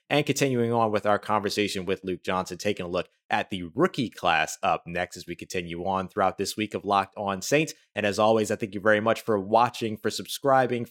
and continuing on with our conversation with Luke Johnson, taking a look at the rookie class up next as we continue on throughout this week of Locked on Saints. And as always, I thank you very much for watching, for subscribing,